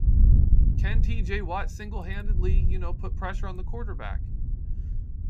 can tj watt single-handedly you know put pressure on the quarterback